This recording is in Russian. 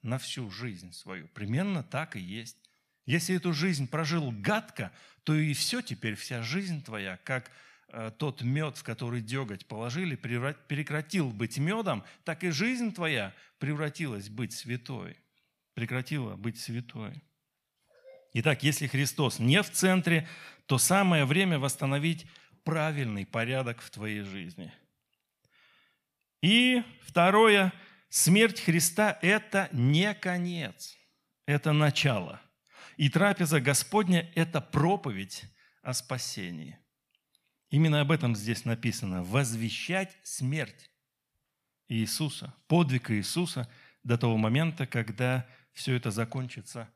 на всю жизнь свою. Примерно так и есть. Если эту жизнь прожил гадко, то и все теперь, вся жизнь твоя, как э, тот мед, в который деготь положили, преврат, прекратил быть медом, так и жизнь твоя превратилась быть святой. Прекратила быть святой. Итак, если Христос не в центре, то самое время восстановить правильный порядок в твоей жизни. И второе Смерть Христа ⁇ это не конец, это начало. И трапеза Господня ⁇ это проповедь о спасении. Именно об этом здесь написано. Возвещать смерть Иисуса, подвига Иисуса до того момента, когда все это закончится